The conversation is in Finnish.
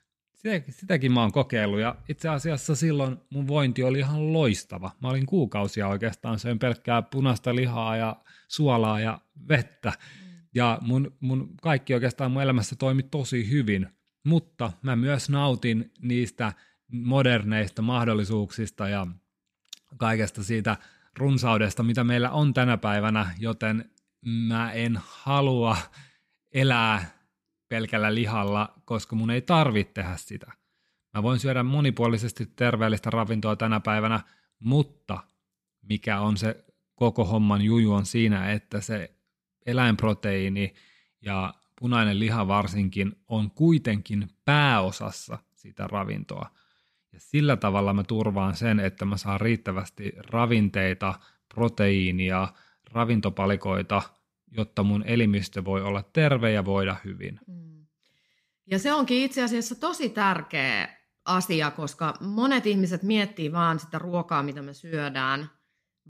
Sitä, sitäkin mä oon kokeillut ja itse asiassa silloin mun vointi oli ihan loistava. Mä olin kuukausia oikeastaan, se on pelkkää punaista lihaa ja suolaa ja vettä. Ja mun, mun, kaikki oikeastaan mun elämässä toimi tosi hyvin, mutta mä myös nautin niistä moderneista mahdollisuuksista ja kaikesta siitä runsaudesta, mitä meillä on tänä päivänä, joten mä en halua Elää pelkällä lihalla, koska mun ei tarvitse tehdä sitä. Mä voin syödä monipuolisesti terveellistä ravintoa tänä päivänä, mutta mikä on se koko homman juju on siinä, että se eläinproteiini ja punainen liha varsinkin on kuitenkin pääosassa sitä ravintoa. Ja sillä tavalla mä turvaan sen, että mä saan riittävästi ravinteita, proteiinia, ravintopalikoita jotta mun elimistö voi olla terve ja voida hyvin. Ja se onkin itse asiassa tosi tärkeä asia, koska monet ihmiset miettii vaan sitä ruokaa, mitä me syödään,